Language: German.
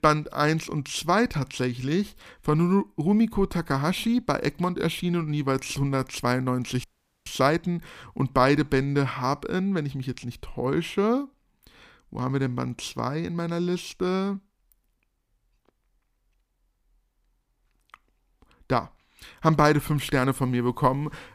Band 1 und 2 tatsächlich. Von Rumiko Takahashi. Bei Egmont erschienen und jeweils 192 Seiten. Und beide Bände haben, wenn ich mich jetzt nicht täusche. Wo haben wir denn Band 2 in meiner Liste? Da. Haben beide fünf Sterne von mir bekommen.